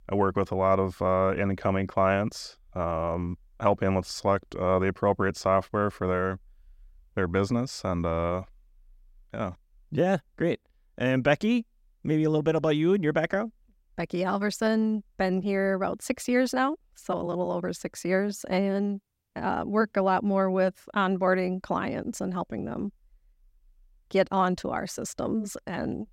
I work with a lot of uh, incoming clients, um, helping them select uh, the appropriate software for their, their business. And uh, yeah. Yeah, great. And Becky, maybe a little bit about you and your background. Becky Alverson, been here about six years now. So a little over six years and uh, work a lot more with onboarding clients and helping them. Get onto our systems and